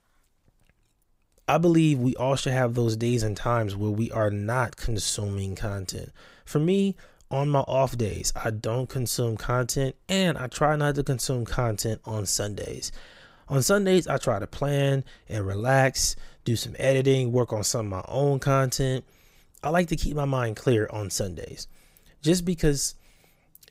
I believe we all should have those days and times where we are not consuming content. For me, on my off days, I don't consume content and I try not to consume content on Sundays. On Sundays, I try to plan and relax. Do some editing, work on some of my own content. I like to keep my mind clear on Sundays just because